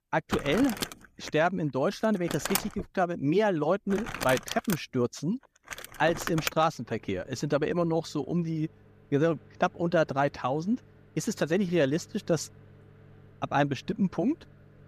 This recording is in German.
Aktuell sterben in Deutschland, wenn ich das richtig geguckt habe, mehr Leute bei Treppenstürzen als im Straßenverkehr. Es sind aber immer noch so um die knapp unter 3.000. Ist es tatsächlich realistisch, dass ab einem bestimmten Punkt